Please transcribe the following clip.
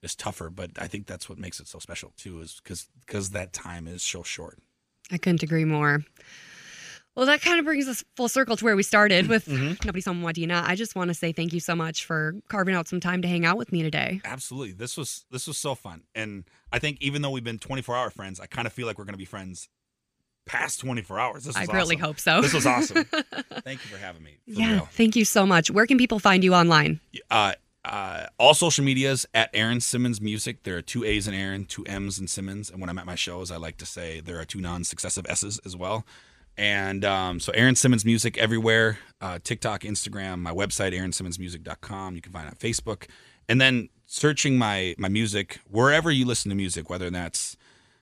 It's tougher, but I think that's what makes it so special too, is because cause that time is so short. I couldn't agree more. Well, that kind of brings us full circle to where we started with mm-hmm. Nobody's Home Wadina. I just want to say thank you so much for carving out some time to hang out with me today. Absolutely. This was this was so fun. And I think even though we've been twenty four hour friends, I kind of feel like we're gonna be friends past twenty four hours. This was I awesome. really hope so. this was awesome. Thank you for having me. For yeah, real. Thank you so much. Where can people find you online? Uh uh, all social medias at Aaron Simmons Music. There are two A's in Aaron, two M's in Simmons, and when I'm at my shows, I like to say there are two non-successive S's as well. And um, so Aaron Simmons Music everywhere, uh, TikTok, Instagram, my website AaronSimmonsMusic.com. You can find it on Facebook, and then searching my my music wherever you listen to music, whether or that's